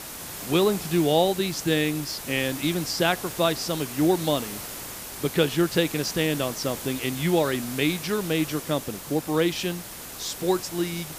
willing to do all these things, and even sacrifice some of your money because you're taking a stand on something and you are a major, major company, corporation. Sports league,